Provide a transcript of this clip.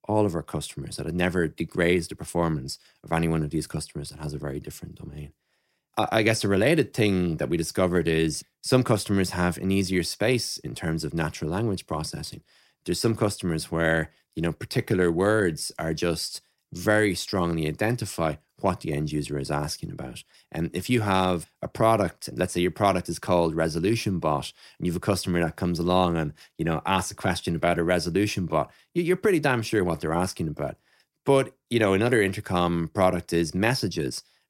all of our customers that it never degrades the performance of any one of these customers that has a very different domain i guess a related thing that we discovered is some customers have an easier space in terms of natural language processing there's some customers where you know particular words are just very strongly identified what the end user is asking about and if you have a product let's say your product is called resolution bot and you have a customer that comes along and you know asks a question about a resolution bot you're pretty damn sure what they're asking about but you know another intercom product is messages